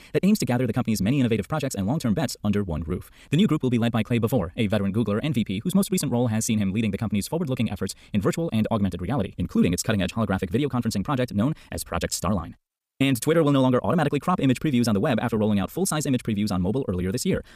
that aims to gather the company's many innovative projects and long-term bets under one roof. The new group will be led by Clay Bavore, a veteran Googler and VP whose most recent role has seen him leading the company's forward-looking efforts in virtual and augmented reality. Including its cutting edge holographic video conferencing project known as Project Starline. And Twitter will no longer automatically crop image previews on the web after rolling out full size image previews on mobile earlier this year.